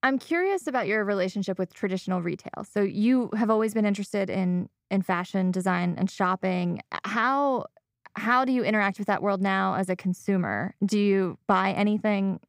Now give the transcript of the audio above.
I'm curious about your relationship with traditional retail. So you have always been interested in in fashion design and shopping. how How do you interact with that world now as a consumer? Do you buy anything?